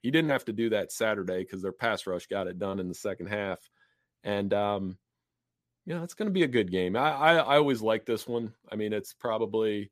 he didn't have to do that saturday cuz their pass rush got it done in the second half and um you know, it's going to be a good game i i, I always like this one i mean it's probably